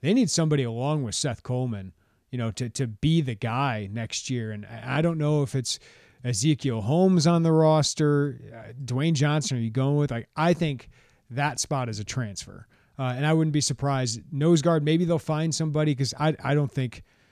They need somebody along with Seth Coleman, you know, to, to be the guy next year. And I don't know if it's Ezekiel Holmes on the roster, Dwayne Johnson. Are you going with like, I think that spot is a transfer. Uh, and I wouldn't be surprised. Nose guard, maybe they'll find somebody because I I don't think